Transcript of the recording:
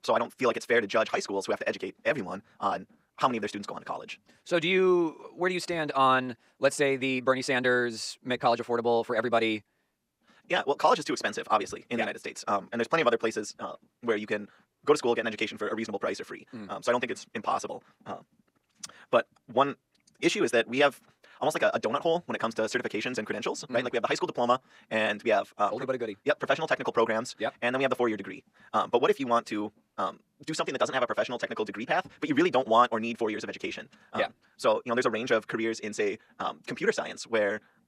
so I don't feel like it's fair to judge high schools who have to educate everyone on how many of their students go on to college. So, do you, where do you stand on, let's say, the Bernie Sanders make college affordable for everybody? Yeah, well, college is too expensive, obviously, in the yeah. United States. Um, and there's plenty of other places uh, where you can go to school, get an education for a reasonable price or free. Mm-hmm. Um, so, I don't think it's impossible. Uh, but one issue is that we have, Almost like a, a donut hole when it comes to certifications and credentials, mm-hmm. right? Like we have the high school diploma and we have. Um, Oldie pro- but a goodie. Yep, professional technical programs. Yep. And then we have the four year degree. Um, but what if you want to um, do something that doesn't have a professional technical degree path, but you really don't want or need four years of education? Um, yeah. So, you know, there's a range of careers in, say, um, computer science where.